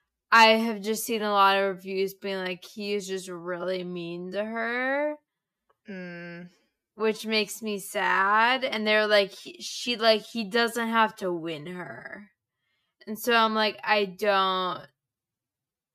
I have just seen a lot of reviews being like he is just really mean to her, mm. which makes me sad. And they're like he, she like he doesn't have to win her, and so I'm like I don't.